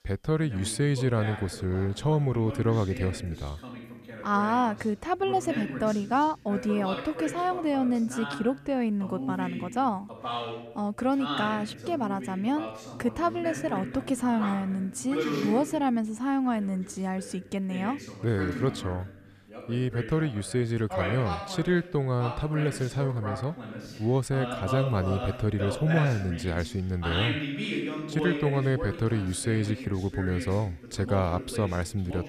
배터리 유세이지라는 곳을 처음으로 들어가게 되었습니다. 아, 그 타블렛의 배터리가 어디에 어떻게 사용되었는지 기록되어 있는 곳 말하는 거죠? 어, 그러니까 쉽게 말하자면 그 타블렛을 어떻게 사용하였는지, 무엇을 하면서 사용하였는지 알수 있겠네요? 네, 그렇죠. 이 배터리 유세이지를 가면 7일 동안 타블렛을 사용하면서 무엇에 가장 많이 배터리를 소모하였는지 알수 있는데요. 7일 동안의 배터리 유세이지 기록을 보면서 제가 앞서